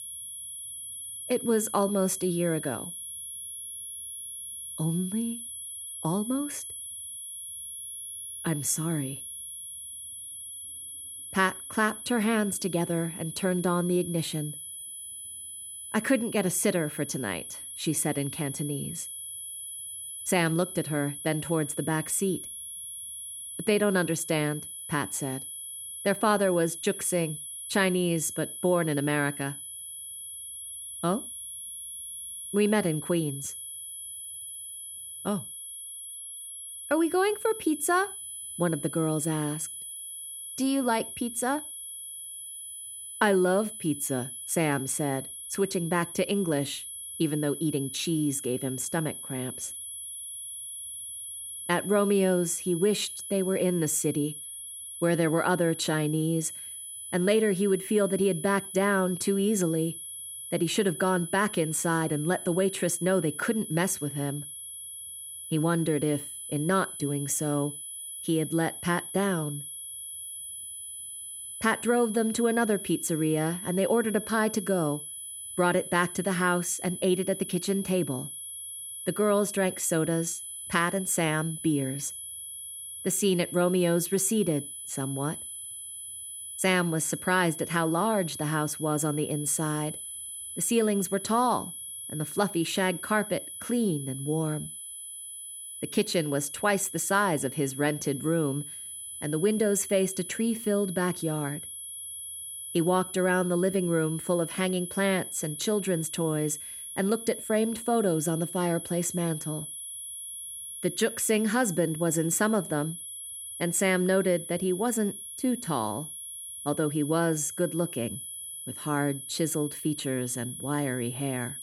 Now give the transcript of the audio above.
It was almost a year ago. Only? Almost? I'm sorry. Pat clapped her hands together and turned on the ignition. I couldn't get a sitter for tonight, she said in Cantonese. Sam looked at her, then towards the back seat. But they don't understand, Pat said. Their father was Juxing, Chinese, but born in America. Oh? We met in Queens. Oh. Are we going for pizza? One of the girls asked. Do you like pizza? I love pizza, Sam said, switching back to English, even though eating cheese gave him stomach cramps. At Romeo's, he wished they were in the city, where there were other Chinese, and later he would feel that he had backed down too easily, that he should have gone back inside and let the waitress know they couldn't mess with him. He wondered if, in not doing so, he had let Pat down. Pat drove them to another pizzeria, and they ordered a pie to go, brought it back to the house, and ate it at the kitchen table. The girls drank sodas, Pat and Sam, beers. The scene at Romeo's receded somewhat. Sam was surprised at how large the house was on the inside. The ceilings were tall, and the fluffy shag carpet clean and warm. The kitchen was twice the size of his rented room and the windows faced a tree-filled backyard. He walked around the living room full of hanging plants and children's toys and looked at framed photos on the fireplace mantel. The Juxing husband was in some of them and Sam noted that he wasn't too tall although he was good-looking with hard chiseled features and wiry hair.